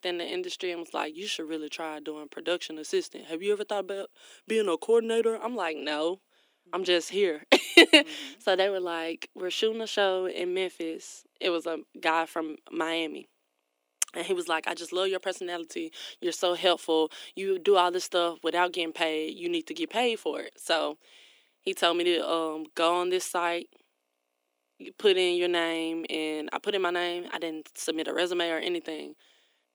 in the industry and was like, You should really try doing production assistant. Have you ever thought about being a coordinator? I'm like, No, I'm just here. mm-hmm. So they were like, We're shooting a show in Memphis. It was a guy from Miami. And he was like, I just love your personality. You're so helpful. You do all this stuff without getting paid. You need to get paid for it. So he told me to um, go on this site, put in your name, and I put in my name. I didn't submit a resume or anything.